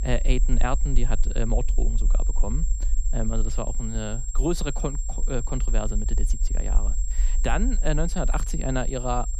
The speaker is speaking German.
äh, Aiden Erten, die hat äh, Morddrohungen sogar bekommen. Also, das war auch eine größere Kontroverse Mitte der 70er Jahre. Dann äh, 1980 einer ihrer